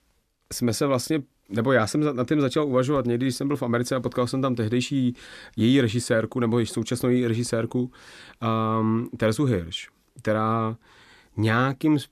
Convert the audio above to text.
jsme se vlastně nebo já jsem za, na tím začal uvažovat někdy, když jsem byl v Americe a potkal jsem tam tehdejší její režisérku, nebo její současnou její režisérku, um, Teresu Hirsch, která nějakým